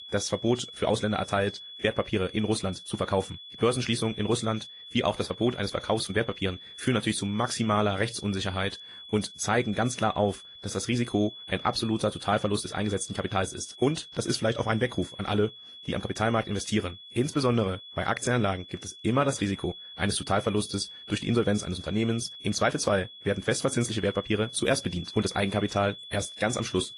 das Verbot für Ausländer erteilt, Wertpapiere in Russland zu verkaufen. Die Börsenschließung in Russland wie auch das Verbot eines Verkaufs von Wertpapieren führen natürlich zu maximaler Rechtsunsicherheit und zeigen ganz klar auf, dass das Risiko ein absoluter Totalverlust des eingesetzten Kapitals ist. Und das ist vielleicht auch ein Weckruf an alle, die am Kapitalmarkt investieren. Insbesondere bei Aktienanlagen gibt es immer das Risiko, eines Totalverlustes durch die Insolvenz eines Unternehmens. Im Zweifel zwei werden festverzinsliche Wertpapiere zuerst bedient und das Eigenkapital erst ganz am Schluss